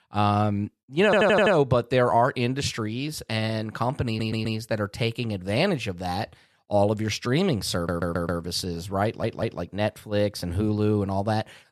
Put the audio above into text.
you know, but there are industries and companies that are taking advantage of that. All of your streaming services, right? Like Netflix and Hulu and all that.